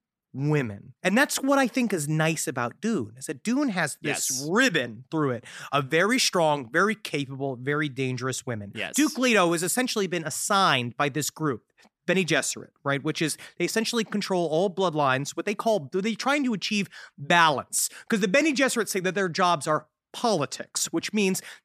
women. And that's what I think is nice about Dune, is that Dune has this yes. ribbon through it a very strong, very capable, very dangerous women. Yes. Duke Leto has essentially been assigned by this group, Benigesseret, right? Which is they essentially control all bloodlines, what they call they're trying to achieve balance. Because the jesserit say that their jobs are politics, which means